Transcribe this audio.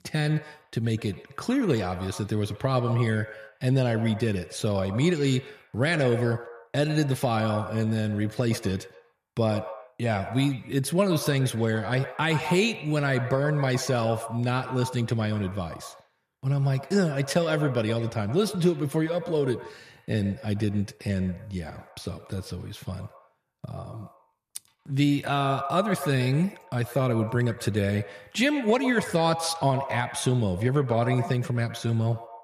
10, to make it clearly obvious that there was a problem here, and then I redid it. So I immediately ran over, edited the file, and then replaced it. But yeah, we it's one of those things where I, I hate when I burn myself not listening to my own advice. And I'm like, I tell everybody all the time listen to it before you upload it. And I didn't. And yeah, so that's always fun. Um, the uh, other thing I thought I would bring up today, Jim, what are your thoughts on AppSumo? Have you ever bought anything from AppSumo?